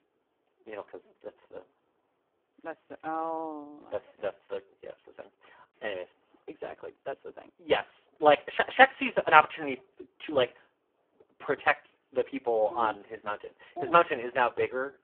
um, you know, because that's the that's the oh that's that's the yeah, that's the thing. Anyways, exactly, that's the thing. Yes, like Shaxx sees an opportunity to like protect the people mm-hmm. on his mountain. His mm-hmm. mountain is now bigger